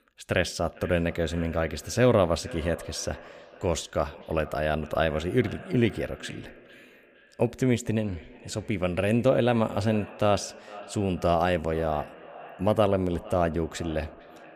stressaat todennäköisemmin kaikista seuraavassakin hetkessä, koska olet ajanut aivosi ylikierroksille. Optimistinen ja sopivan rento elämä asenne taas suuntaa aivoja matalemmille taajuuksille.